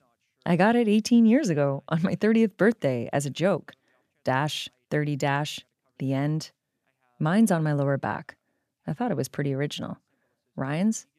I got it 18 years ago on my 30th birthday as a joke Dash 30 dash the end mine's on my lower back I thought it was pretty original Ryan's